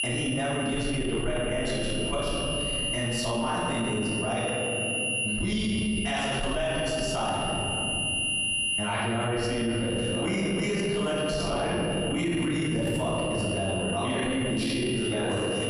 And he never gives me a direct answer to the question. And so my thing is, right? We as a collective society and I can already see your face. Go we ahead. we as a collective society, we agreed that fuck is a bad word. Okay. We agreed that e- shit is a yes. bad word.